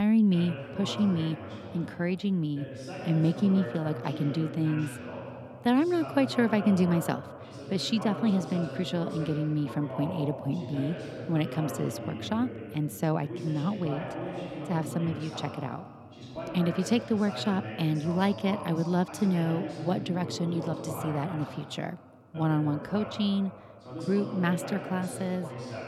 me, pushing me, encouraging me, and making me feel like I can do things that I'm not quite sure if I can do myself. But she definitely has been crucial in getting me from point A to point B when it comes to this workshop. And so I cannot wait to have some of you check it out. And if you take the workshop and you like it, I would love to know what direction you'd love to see that in the future one on one coaching, group masterclasses,